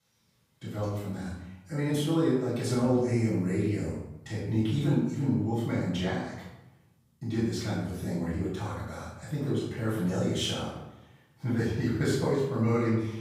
developed from that. I mean, it's really like it's an old AM radio technique. Even even Wolfman Jack did this kind of a thing where he would talk about, I think there was a paraphernalia shop that he was always promoting.